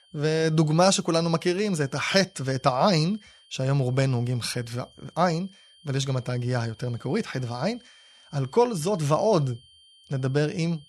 ודוגמה שכולנו מכירים זה את החטא ואת העין, שהיום רובנו הוגים חטא ועין, אבל יש גם את ההגייה היותר מקורית, חטא ועין. על כל זאת ועוד, נדבר עם